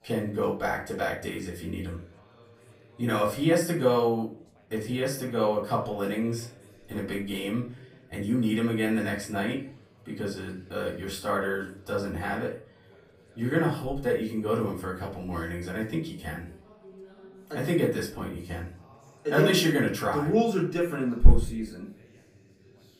can go back-to-back days if you need him. You know, if he has to go, if he has to go a couple innings in a big game, and you need him again the next night because uh, uh, your starter doesn't have it, you're going to hope that you can go to him for a couple more innings, and I think you can. I, th- I think at this point you can. I at least you're going to try. The rules are different in the postseason